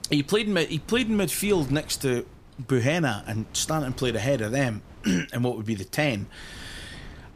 He played. In, he played in midfield next to Buhena and Stanton played ahead of them. And what would be the ten?